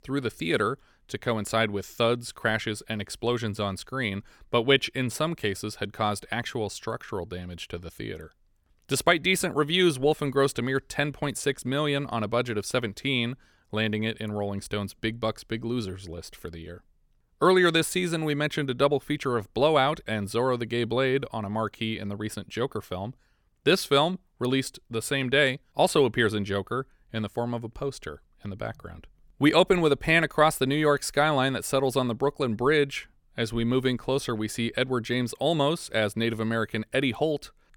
through the theater to coincide with thuds, crashes and explosions on screen, but which in some cases had caused actual structural damage to the theater. Despite decent reviews, Wolfen grossed a mere 10.6 million on a budget of 17, landing it in Rolling Stone's Big Bucks Big Losers list for the year. Earlier this season, we mentioned a double feature of Blowout and Zorro the Gay Blade on a marquee in the recent Joker film. This film, released the same day, also appears in Joker in the form of a poster in the background. We open with a pan across the New York skyline that settles on the Brooklyn Bridge. As we move in closer, we see Edward James Olmos as Native American Eddie Holt